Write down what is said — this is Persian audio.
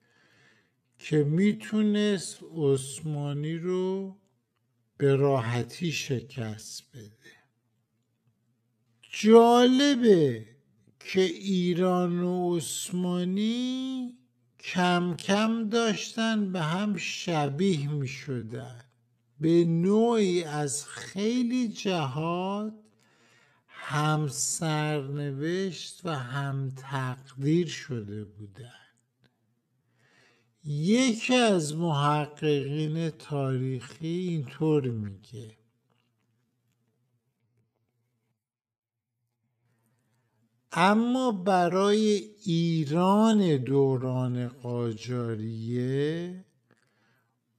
که میتونست عثمانی رو به راحتی شکست بده جالبه که ایران و عثمانی کم کم داشتن به هم شبیه میشدن به نوعی از خیلی جهات هم سرنوشت و هم تقدیر شده بودند یکی از محققین تاریخی اینطور میگه اما برای ایران دوران قاجاریه